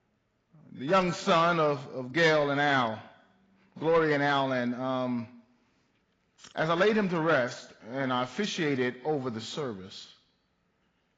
the young son of, of Gail and Al, Glory and Al. And um, as I laid him to rest and I officiated over the service,